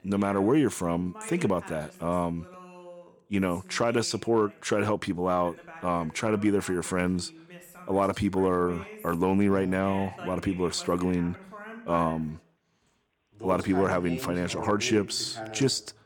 no matter where you're from, think about that. Um, you know, try to support, try to help people out, um, try to be there for your friends. A lot of people are, are lonely right now. A lot of people are struggling. Um, a lot of people are having financial hardships. Just